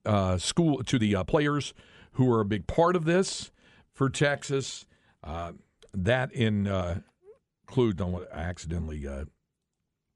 uh, school, to the uh, players who are a big part of this for Texas, uh, that in. Uh, on what I accidentally uh,